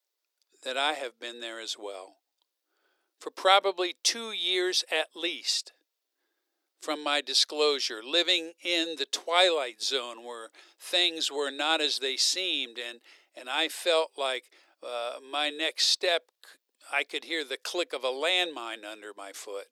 that i have been there as well for probably 2 years at least from my disclosure living in the twilight zone where things were not as they seemed and and i felt like uh, my next step i could hear the click of a landmine under my foot